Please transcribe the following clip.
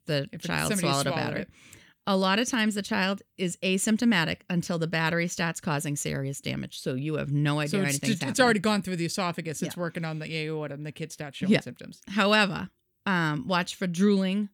the if child swallowed, swallowed a battery. It. A lot of times, the child is asymptomatic until the battery starts causing serious damage. So you have no idea so anything. It's, it's already gone through the esophagus. It's yeah. working on the aorta, and the kid starts showing yeah. symptoms. However, um, watch for drooling,